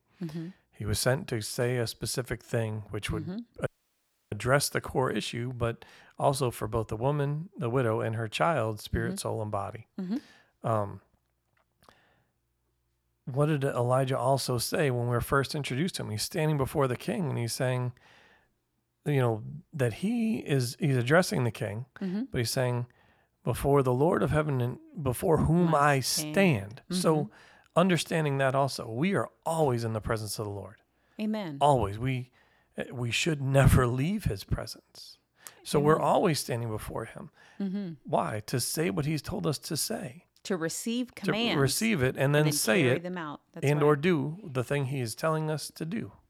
he was sent to say a specific thing which would mm-hmm. address the core issue but also for both the woman the widow and her child spirit mm-hmm. soul and body mm-hmm. um, what did elijah also say when we we're first introduced to him he's standing before the king and he's saying you know that he is he's addressing the king mm-hmm. but he's saying before the lord of heaven and before whom i, I stand, stand. Mm-hmm. so understanding that also we are always in the presence of the lord Amen. Always. We we should never leave his presence. So Amen. we're always standing before him. Mm-hmm. Why? To say what he's told us to say. To receive command. To receive it and then, and then say it out. and why. or do the thing he is telling us to do.